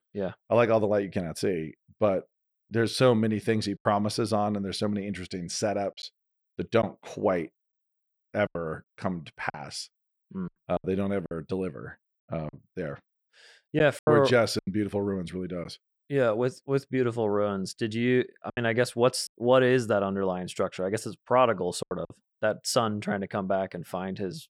I like all the light you cannot see. But there's so many things he promises on, and there's so many interesting setups that don't quite ever come to pass. Mm. Uh, they don't ever deliver uh, there. Yeah, for where Jess and Beautiful Ruins really does. Yeah, with, with beautiful ruins. Did you? I mean, I guess what's what is that underlying structure? I guess it's prodigal, sort of that son trying to come back and find his